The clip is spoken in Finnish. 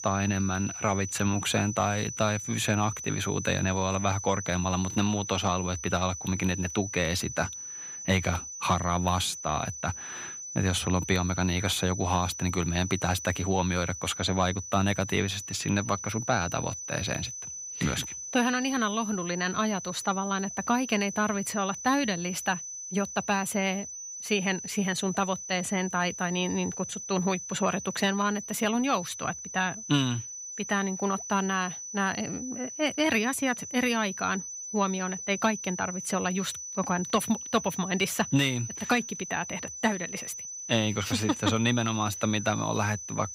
enemmän ravitsemukseen tai, tai fyysiseen aktiivisuuteen, ja ne voi olla vähän korkeammalla, mutta ne muut osa-alueet pitää olla kumminkin, että ne tukee sitä, eikä harraa vastaa, että, että jos sulla on biomekaniikassa joku haaste, niin kyllä meidän pitää sitäkin huomioida, koska se vaikuttaa negatiivisesti sinne vaikka sun päätavoitteeseen sitten myöskin. Toihan on ihanan lohdullinen ajatus tavallaan, että kaiken ei tarvitse olla täydellistä, jotta pääsee Siihen, siihen sun tavoitteeseen tai, tai niin, niin kutsuttuun huippusuoritukseen, vaan että siellä on joustoa. Että pitää, mm. pitää niin kuin ottaa nämä, nämä eri asiat eri aikaan huomioon, että ei kaiken tarvitse olla just koko ajan top, top of mindissa. Niin. Että kaikki pitää tehdä täydellisesti. Ei, koska sitten se on nimenomaan sitä, mitä me on lähdetty